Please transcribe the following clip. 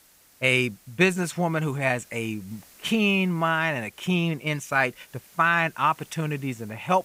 a businesswoman who has a keen mind and a keen insight to find opportunities and to help